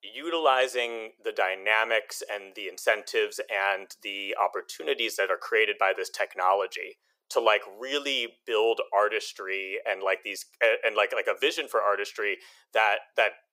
utilizing the dynamics and the incentives and the opportunities that are created by this technology to like really build artistry and like these and like like a vision for artistry that that